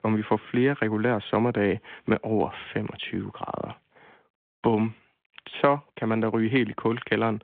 om vi får flere regulære sommerdage med over 25 grader. Bum. Så kan man da ryge helt i